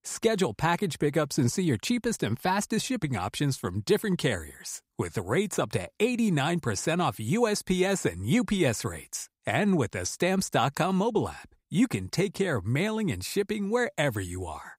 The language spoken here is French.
Schedule package pickups and see your cheapest and fastest shipping options from different carriers. With rates up to 89% off USPS and UPS rates. And with the Stamps.com mobile app, you can take care of mailing and shipping wherever you are.